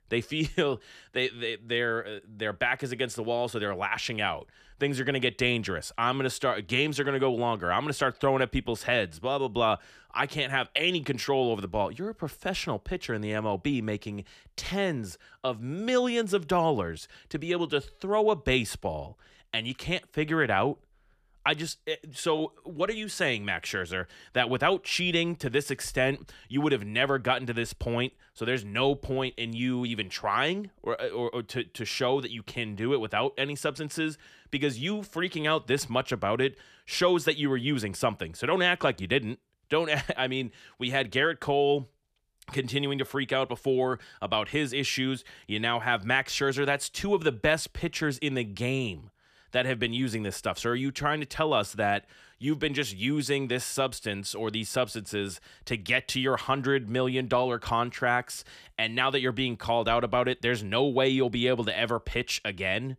They feel they, they they're, their back is against the wall, so they're lashing out. Things are gonna get dangerous. I'm gonna start, games are gonna go longer. I'm gonna start throwing at people's heads, blah, blah, blah. I can't have any control over the ball. You're a professional pitcher in the MLB making tens of millions of dollars to be able to throw a baseball and you can't figure it out i just so what are you saying max scherzer that without cheating to this extent you would have never gotten to this point so there's no point in you even trying or or, or to, to show that you can do it without any substances because you freaking out this much about it shows that you were using something so don't act like you didn't don't act, i mean we had garrett cole continuing to freak out before about his issues you now have max scherzer that's two of the best pitchers in the game that have been using this stuff. So, are you trying to tell us that you've been just using this substance or these substances to get to your hundred million dollar contracts? And now that you're being called out about it, there's no way you'll be able to ever pitch again.